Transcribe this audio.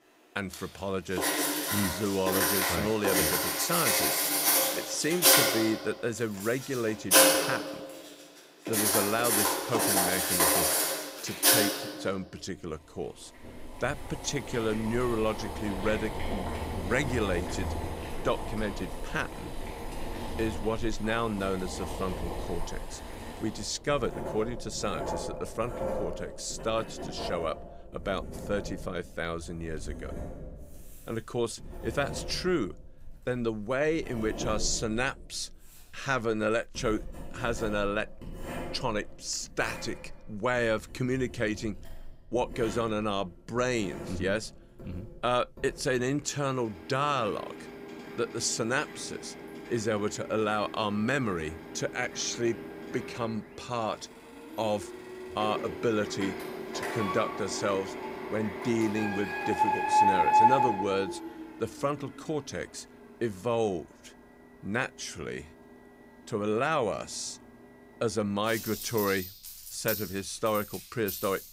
anthropologists, mm. zoologists, right. and all the other right. different scientists. It seems to be that there's a regulated pattern that has allowed this coping mechanism to take its own particular course. That particular neurologically re- regulated, documented pattern is what is now known as the frontal cortex. We discovered, according to scientists, that the frontal cortex started to show up about 35,000 years ago. And of course, if that's true, then the way in which our synapse have an electro has an electronic static way of communicating what goes on in our brains. Mm-hmm. Yes, mm-hmm. Uh, it's an internal dialogue that the synapses is able to allow our memory to actually. Become part of our ability to conduct ourselves when dealing with difficult scenarios. In other words, the frontal cortex evolved naturally to allow us, as a migratory set of historical prehistoric